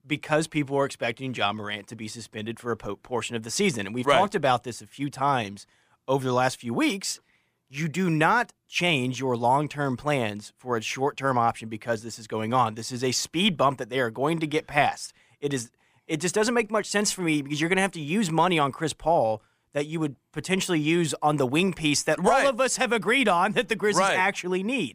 because people are expecting John Morant to be suspended for a po- portion of the season, and we've right. talked about this a few times over the last few weeks. You do not change your long-term plans for a short-term option because this is going on. This is a speed bump that they are going to get past. It is. It just doesn't make much sense for me because you're going to have to use money on Chris Paul that you would potentially use on the wing piece that right. all of us have agreed on that the grizzlies right. actually need